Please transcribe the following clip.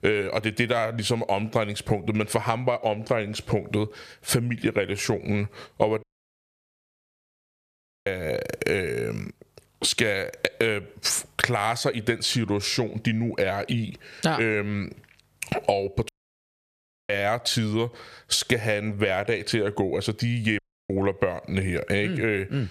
øh, og det er det, der er ligesom omdrejningspunktet. Men for ham var omdrejningspunktet, familierelationen, og hvordan skal øh, skal øh, klare sig i den situation, de nu er i. Ja. Øhm, og på trods svære tider, skal have en hverdag til at gå. Altså, de hjemmeskoler, børnene her. Ikke? Mm. Mm.